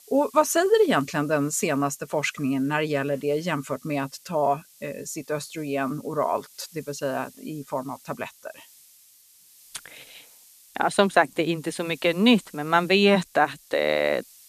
Och vad säger egentligen den senaste forskningen när det gäller det jämfört med att ta eh, sitt östrogen oralt, det vill säga i form av tabletter? Ja, som sagt, det är inte så mycket nytt, men man vet att